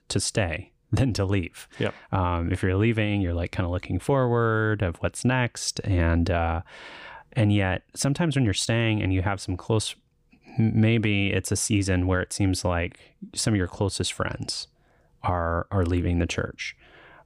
to stay than to leave. Yep. Um, if you're leaving, you're like kind of looking forward of what's next. And, uh, and yet sometimes when you're staying and you have some close maybe it's a season where it seems like some of your closest friends are are leaving the church.